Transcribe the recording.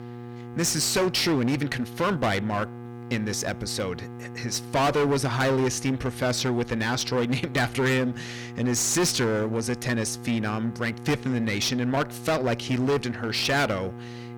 This is so true, and even confirmed by Mark." in this episode his father was a highly esteemed professor with an asteroid named after him and his sister was a tennis phenom ranked fifth in the nation and mark felt like he lived in her shadow